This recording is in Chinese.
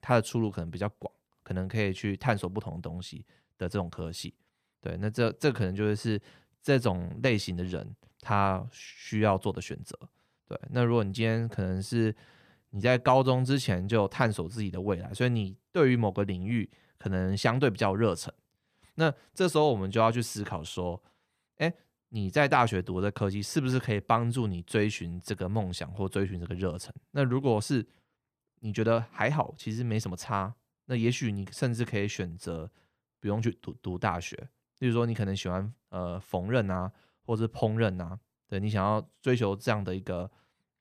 它的出路可能比较广，可能可以去探索不同的东西的这种科系。对，那这这可能就是这种类型的人他需要做的选择。对，那如果你今天可能是你在高中之前就探索自己的未来，所以你对于某个领域可能相对比较热忱。那这时候我们就要去思考说，哎，你在大学读的科技是不是可以帮助你追寻这个梦想或追寻这个热忱？那如果是你觉得还好，其实没什么差，那也许你甚至可以选择不用去读读大学。例如说，你可能喜欢呃缝纫啊，或者是烹饪啊，对你想要追求这样的一个